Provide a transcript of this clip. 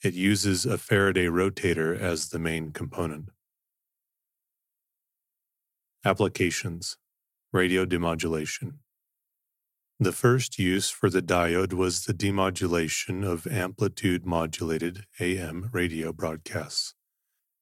It uses a Faraday rotator as the main component. Applications Radio Demodulation. The first use for the diode was the demodulation of amplitude modulated AM radio broadcasts.